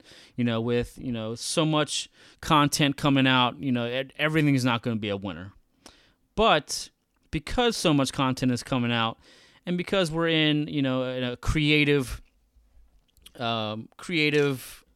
you know. With you know so much content coming out, you know everything is not going to be a winner. But because so much content is coming out, and because we're in you know in a creative, um, creative